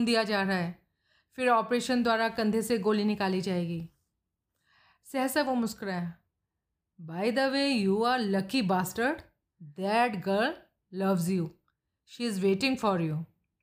दिया जा रहा है फिर ऑपरेशन द्वारा कंधे से गोली निकाली जाएगी सहसा वो मुस्कुराया by the way you are lucky bastard that girl loves you she is waiting for you